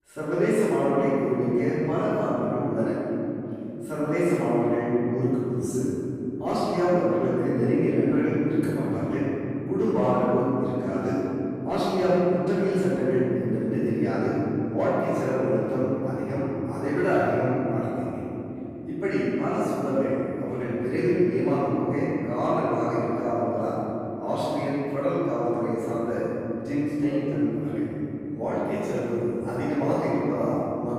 சர்வதேச மாணவர்களை குறிவைக்க பல காரணங்கள் உள்ளன சர்வதேச மாணவர்கள் ஊருக்கு புதுசு ஆஸ்திரேலியாவில் அவர்களுக்கு நெருங்கிய நண்பர்கள் இருக்க மாட்டார்கள் குடும்ப ஆதரவு இருக்காது ஆஸ்திரேலியாவின் குற்றவியல் சட்டங்கள் என்னவென்று தெரியாது வாழ்க்கை செலவு அழுத்தம் அதிகம் அதைவிட அதிகம் பண தேவை இப்படி பல சூழல்கள் அவர்கள் விரைவில் ஏமாந்து போக காரணங்களாக இருக்கலாம் என்கிறார் ஆஸ்திரேலியன் பெடரல் காவல்துறையை சார்ந்த டிம் ஸ்டெயின்டன் அவர்கள் வாழ்க்கை செலவு அதிகமாக இருப்பதால்